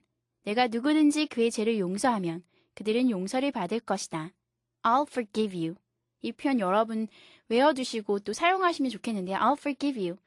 내가 누구든지 그의 죄를 용서하면, 그들은 용서를 받을 것이다. I'll forgive you. 이 표현 여러분 외워 두시고 또 사용하시면 좋겠는데요. I'll forgive you.